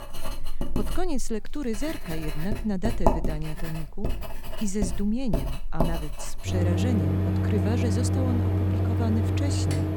Pod koniec lektury zerka jednak na datę wydania Tomiku i ze zdumieniem, a nawet z przerażeniem odkrywa, że został on opublikowany wcześniej